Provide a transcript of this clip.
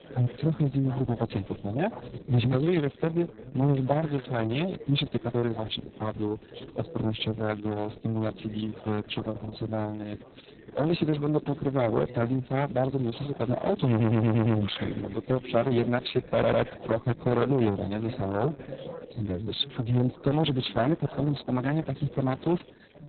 trochę z inną grupą pacjentów, no nie? Bo mm-hmm. się okazuje, że wtedy możesz bardzo fajnie, jak się w tych kategoriach właśnie układu odpornościowego, stymulacji limfy, przepon funkcjonalnych, one się też będą pokrywały, ta limfa, bardzo mocno z układem autonomicznym, no bo te obszary jednak się tak trochę korelują, no nie, ze sobą. Zgadza się. A więc to może być fajne pod kątem wspomagania takich tematów,